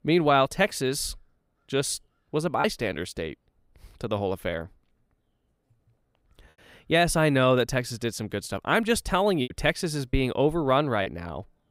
Meanwhile, Texas just was a bystander state to the whole affair yes i know that texas did some good stuff i'm just telling you texas is being overrun right now